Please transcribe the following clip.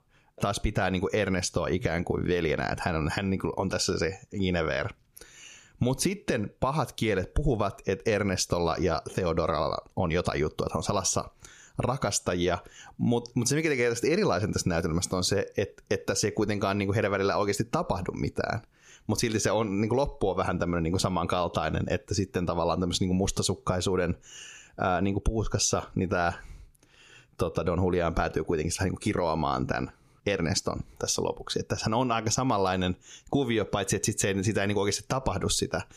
taas pitää niin Ernestoa ikään kuin veljenä, että hän on, hän niin on tässä se Mutta sitten pahat kielet puhuvat, että Ernestolla ja Theodoralla on jotain juttua, että on salassa rakastajia. Mutta mut se mikä tekee tästä erilaisen tästä näytelmästä on se, et, että se ei kuitenkaan niinku heidän välillä oikeasti tapahdu mitään, mutta silti se loppu niinku loppuun vähän tämmöinen niinku samankaltainen, että sitten tavallaan tämmöisen niinku mustasukkaisuuden ää, niinku puuskassa niin tää, tota, Don Julián päätyy kuitenkin sitä, niinku kiroamaan tämän Erneston tässä lopuksi, että tässä on aika samanlainen kuvio, paitsi että sit sitä ei, sitä ei niinku oikeasti tapahdu sitä,